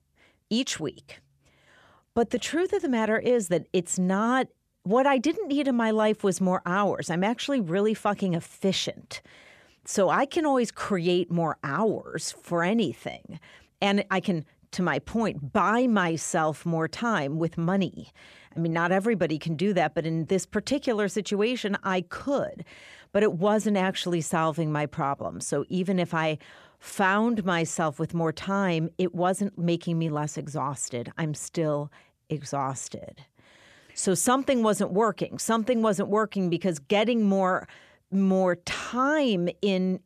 each week. But the truth of the matter is that it's not. What I didn't need in my life was more hours. I'm actually really fucking efficient. So I can always create more hours for anything. And I can, to my point, buy myself more time with money. I mean, not everybody can do that, but in this particular situation, I could. But it wasn't actually solving my problem. So even if I found myself with more time, it wasn't making me less exhausted. I'm still exhausted. So something wasn't working. Something wasn't working because getting more more time in